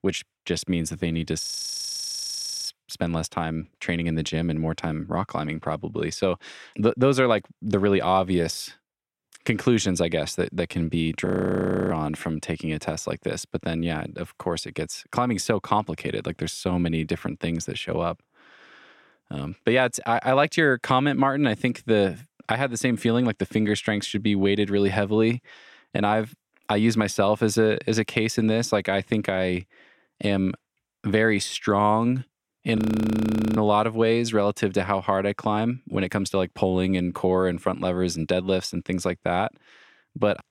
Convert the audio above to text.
Which just means that they need to spend less time training in the gym and more time rock climbing, probably. So, th- those are like the really obvious conclusions, I guess, that that can be drawn from taking a test like this. But then, yeah, of course, it gets climbing so complicated. Like, there's so many different things that show up. Um, but yeah, it's, I, I liked your comment, Martin. I think the I had the same feeling. Like, the finger strengths should be weighted really heavily. And I've I use myself as a as a case in this. Like, I think I am very strong in a lot of ways relative to how hard i climb when it comes to like pulling and core and front levers and deadlifts and things like that but